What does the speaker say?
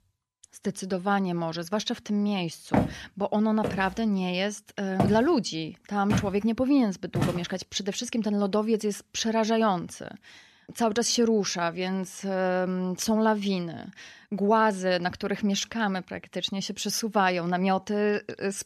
Zdecydowanie może, zwłaszcza w tym miejscu, bo ono naprawdę nie jest dla ludzi. Tam człowiek nie powinien zbyt długo mieszkać. Przede wszystkim ten lodowiec jest przerażający. Cały czas się rusza, więc y, są lawiny. Głazy, na których mieszkamy, praktycznie się przesuwają. Namioty